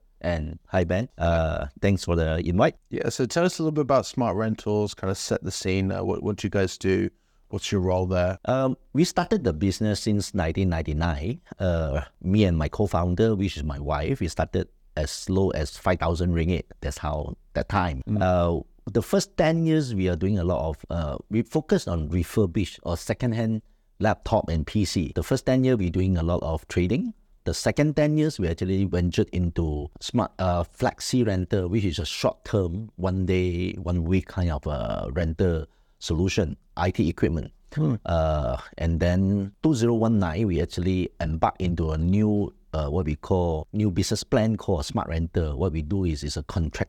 and Hi Ben. Uh, thanks for the invite. Yeah. So tell us a little bit about Smart Rentals, kind of set the scene. Uh, what do you guys do? What's your role there? Um, we started the business since 1999. Uh, me and my co-founder, which is my wife, we started as low as 5000 ringgit that's how that time mm. uh, the first 10 years we are doing a lot of uh, we focused on refurbished or secondhand laptop and pc the first 10 years we are doing a lot of trading the second 10 years we actually ventured into smart uh flexi renter which is a short term one day one week kind of a uh, renter solution it equipment mm. uh and then 2019 we actually embarked into a new uh, what we call new business plan called a Smart Renter. What we do is is a